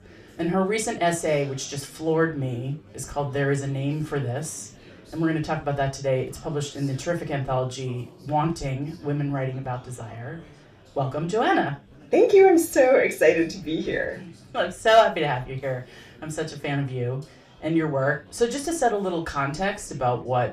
and her recent essay which just floored me is called there is a name for this and we're going to talk about that today it's published in the terrific anthology wanting women writing about desire welcome joanna Thank you. I'm so excited to be here. I'm so happy to have you here. I'm such a fan of you and your work. So, just to set a little context about what